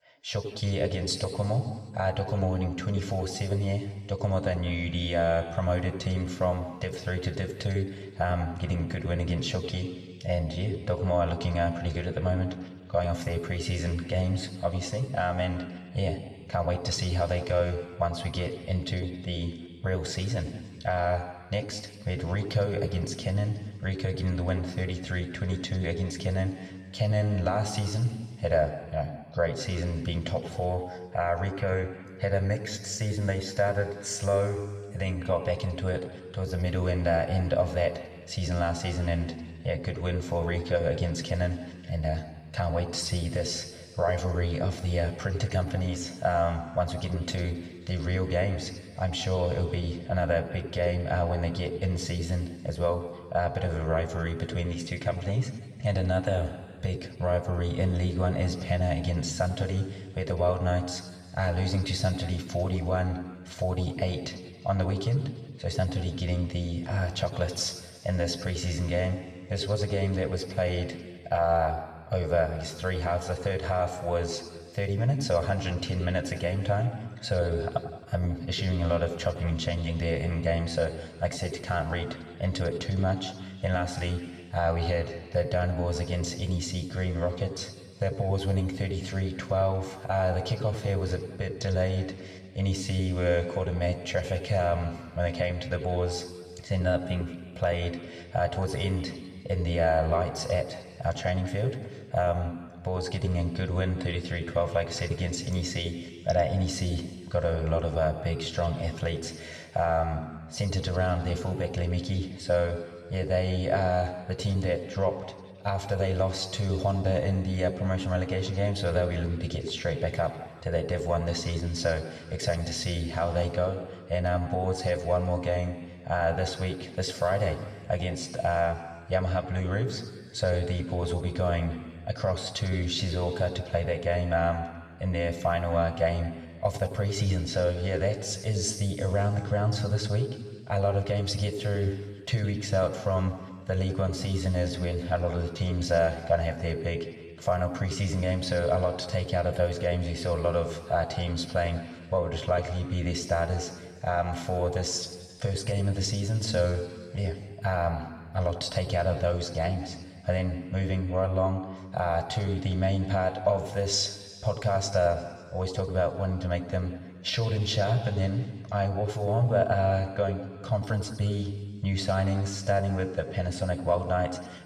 Shoki against Dokomo. Uh, Dokomo winning 24-7 here. Dokomo, the, new, the uh promoted team from Div 3 to Div 2, um, getting a good win against Shoki. And yeah, Dokomo are looking uh, pretty good at the moment. Going off their pre-season games, obviously. Um, And yeah can't wait to see how they go once we get into the real season uh next we had Rico against Kenan. Rico getting the win 33-22 against Kenan. Kenan last season had a you know great season being top four uh Rico had a mixed season they started slow and then got back into it towards the middle and uh, end of that season last season and yeah good win for Rico against Kenan and uh can't wait to see this rivalry of the uh, printer companies um, once we get into the real games. I'm sure it'll be another big game uh, when they get in season as well. A uh, bit of a rivalry between these two companies. And another big rivalry in League One is Pana against Santori, where the Wild Knights are losing to Santori 41 48 on the weekend. So Santori getting the uh, chocolates in this preseason game. This was a game that was played uh, over, I guess, three halves. The third half was 30 minutes, so 110 minutes of game time. So, uh, I'm assuming a lot of chopping and changing there in game. So, like I said, can't read into it too much. Then, lastly, uh, we had the Dinobores against NEC Green Rockets. The Boars winning 33 uh, 12. The kickoff here was a bit delayed. NEC were caught in mad traffic um, when they came to the Boars. It ended up being played uh, towards the end in the uh, lights at our training field um Ball's getting a good win 33-12 like i said against nec but nec got a lot of uh big strong athletes um, centered around their fullback lemeki so yeah they uh the team that dropped after they lost to honda in the uh, promotion relegation game so they'll be looking to get straight back up to that Div one this season so exciting to see how they go and um boards have one more game uh, this week this friday against uh Yamaha Blue Revs. So the Boers will be going across to Shizuoka to play that game um, in their final uh, game of the preseason. So, yeah, that is the around the grounds for this week. A lot of games to get through. Two weeks out from the League One season is when a lot of the teams are going to have their big final preseason game. So, a lot to take out of those games. You saw a lot of uh, teams playing what would just likely be their starters um, for this first game of the season. So, yeah. Um, a lot to take out of those games, and then moving right along uh, to the main part of this podcast. I uh, always talk about wanting to make them short and sharp, and then I waffle on. But uh going conference B, new signings starting with the Panasonic Wild Knights.